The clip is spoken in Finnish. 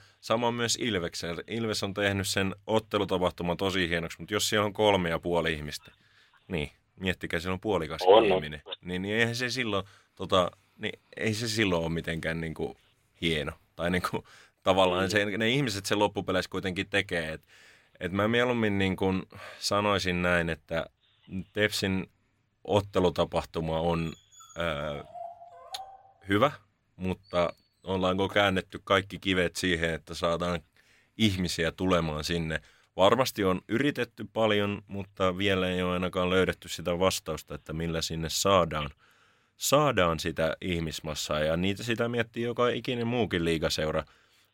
sama myös Ilveksen. Ilves on tehnyt sen ottelutapahtuman tosi hienoksi, mutta jos siellä on kolme ja puoli ihmistä. Niin, miettikää, siellä on puolikas ihminen. Niin, niin eihän se silloin, tota, niin, ei se silloin ole mitenkään niin kuin hieno. Tai niin kuin, tavallaan mm. se, ne ihmiset se loppupeleissä kuitenkin tekee, et, et mä mieluummin niin kun sanoisin näin, että Tepsin ottelutapahtuma on ää, hyvä, mutta ollaanko käännetty kaikki kivet siihen, että saadaan ihmisiä tulemaan sinne. Varmasti on yritetty paljon, mutta vielä ei ole ainakaan löydetty sitä vastausta, että millä sinne saadaan, saadaan sitä ihmismassaa. Ja niitä sitä miettii joka ikinen muukin liikaseura